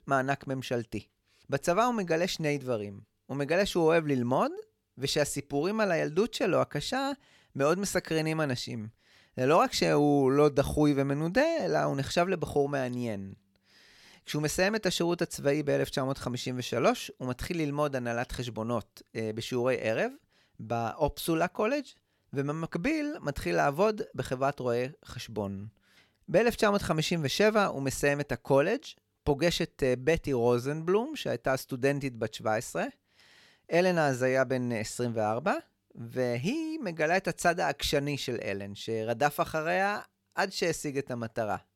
מענק ממשלתי. בצבא הוא מגלה שני דברים, הוא מגלה שהוא אוהב ללמוד ושהסיפורים על הילדות שלו הקשה מאוד מסקרנים אנשים. זה לא רק שהוא לא דחוי ומנודה, אלא הוא נחשב לבחור מעניין. כשהוא מסיים את השירות הצבאי ב-1953, הוא מתחיל ללמוד הנהלת חשבונות אה, בשיעורי ערב, באופסולה קולג', ובמקביל, מתחיל לעבוד בחברת רואי חשבון. ב-1957, הוא מסיים את הקולג', פוגש את אה, בטי רוזנבלום, שהייתה סטודנטית בת 17. אלן אז היה בן 24, והיא מגלה את הצד העקשני של אלן, שרדף אחריה עד שהשיג את המטרה,